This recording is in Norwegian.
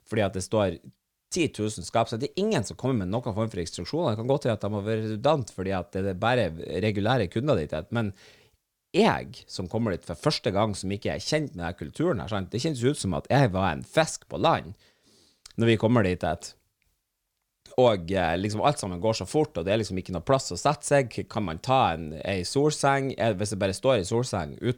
fordi at det står 10 000 det er ingen som kommer med noen form for instruksjoner, det kan godt hende at de har vært redundante fordi at det er bare regulære kunder dit. Men jeg som kommer dit for første gang som ikke er kjent med kulturen her, det kjennes ut som at jeg var en fisk på land. Når vi kommer dit etter et og liksom alt sammen går så fort, og det er liksom ikke noe plass å sette seg. Kan man ta ei solseng, er, hvis jeg bare står i solseng